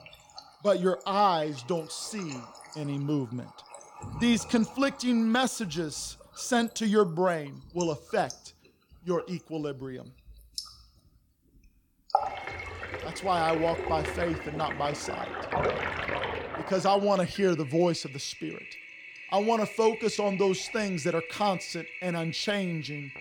but your eyes don't see. Any movement. These conflicting messages sent to your brain will affect your equilibrium. That's why I walk by faith and not by sight, because I want to hear the voice of the Spirit. I want to focus on those things that are constant and unchanging